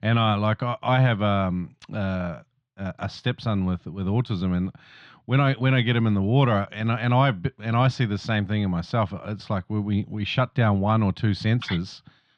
And I like, I, I have um, uh, a stepson with, with autism and, when I when I get them in the water and and I and I see the same thing in myself, it's like we we shut down one or two senses.